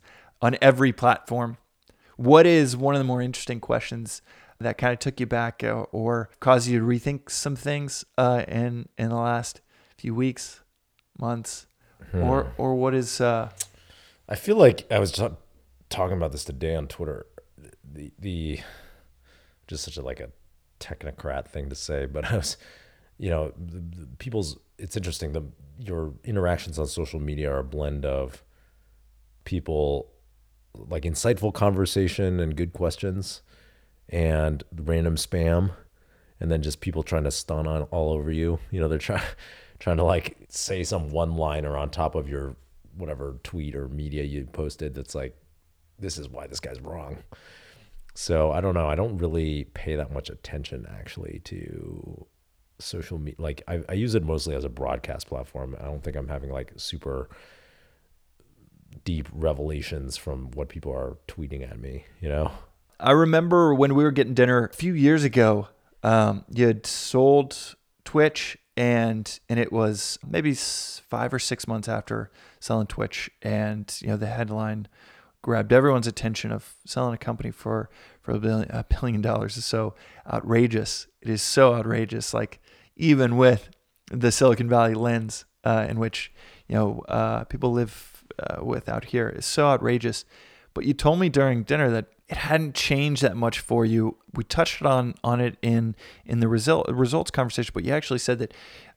on every platform. What is one of the more interesting questions that kind of took you back or, or caused you to rethink some things uh, in in the last few weeks, months, hmm. or or what is? Uh, I feel like I was t- talking about this today on Twitter. The the just such a like a technocrat thing to say, but I was you know the, the people's it's interesting The your interactions on social media are a blend of people like insightful conversation and good questions and random spam and then just people trying to stun on all over you you know they're try, trying to like say some one line on top of your whatever tweet or media you posted that's like this is why this guy's wrong so i don't know i don't really pay that much attention actually to social media like I, I use it mostly as a broadcast platform I don't think I'm having like super deep revelations from what people are tweeting at me you know I remember when we were getting dinner a few years ago um, you had sold Twitch and and it was maybe five or six months after selling Twitch and you know the headline grabbed everyone's attention of selling a company for, for a, billion, a billion dollars is so outrageous it is so outrageous like even with the Silicon Valley lens uh, in which you know uh, people live uh, with out here, is so outrageous. But you told me during dinner that it hadn't changed that much for you. We touched on on it in in the result results conversation, but you actually said that